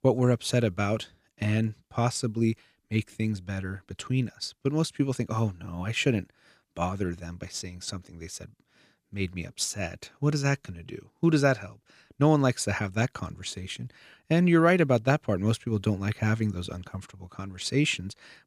what we're upset about and possibly make things better between us. But most people think, oh, no, I shouldn't bother them by saying something they said. Made me upset. What is that going to do? Who does that help? No one likes to have that conversation. And you're right about that part. Most people don't like having those uncomfortable conversations.